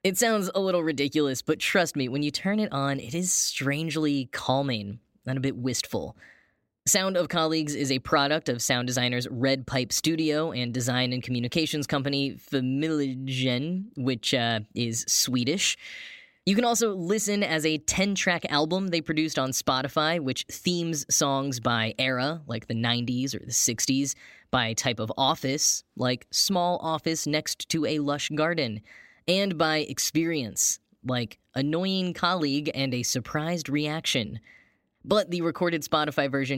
It sounds a little ridiculous, but trust me, when you turn it on, it is strangely calming and a bit wistful. Sound of Colleagues is a product of sound designers Red Pipe Studio and design and communications company Familigen, which uh, is Swedish. You can also listen as a 10 track album they produced on Spotify, which themes songs by era, like the 90s or the 60s, by type of office, like small office next to a lush garden, and by experience, like annoying colleague and a surprised reaction but the recorded spotify